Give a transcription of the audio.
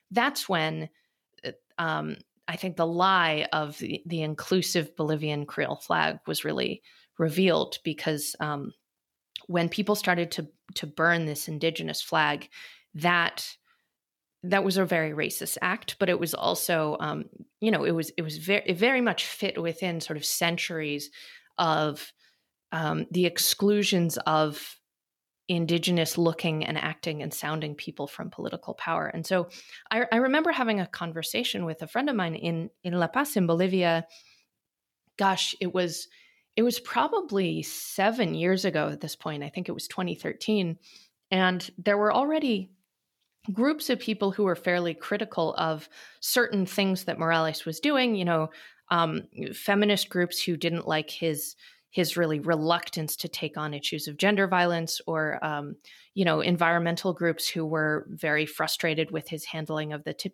that's when. I think the lie of the, the inclusive Bolivian Creole flag was really revealed because um, when people started to to burn this indigenous flag, that that was a very racist act. But it was also, um, you know, it was it was very very much fit within sort of centuries of um, the exclusions of. Indigenous-looking and acting and sounding people from political power, and so I, I remember having a conversation with a friend of mine in in La Paz in Bolivia. Gosh, it was it was probably seven years ago at this point. I think it was twenty thirteen, and there were already groups of people who were fairly critical of certain things that Morales was doing. You know, um, feminist groups who didn't like his. His really reluctance to take on issues of gender violence, or um, you know, environmental groups who were very frustrated with his handling of the